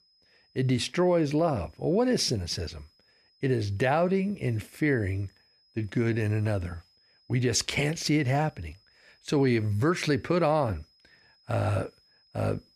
It destroys love. Well, what is cynicism? It is doubting and fearing the good in another. We just can't see it happening. So we virtually put on uh,